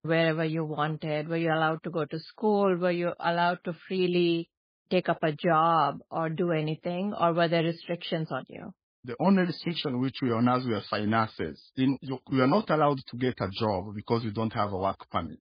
wherever you wanted? Were you allowed to go to school? Were you allowed to freely take up a job or do anything, or were there restrictions on you? The only restriction which we had were finances. We are not allowed to get a job because we don't have a work